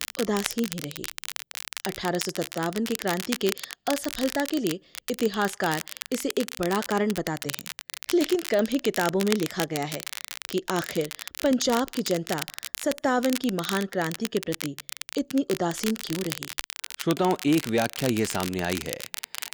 उदासीन ही नहीं रही 1857 की क्रांति के असफलता के लिए इतिहासकार इसे एक बड़ा कारण बताते हैं लेकिन कम ही किताबों में लिखा गया है कि आखिर पंजाब की जनता की महान क्रांति के प्रति इतनी उदासीन क्यों रही? एक व्याख्या ये सामने आई है